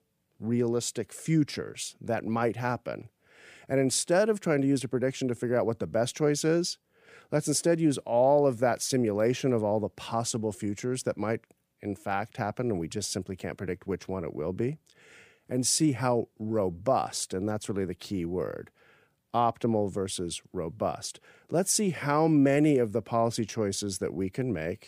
realistic futures that might happen. And instead of trying to use a prediction to figure out what the best choice is, Let's instead use all of that simulation of all the possible futures that might, in fact, happen, and we just simply can't predict which one it will be, and see how robust, and that's really the key word optimal versus robust. Let's see how many of the policy choices that we can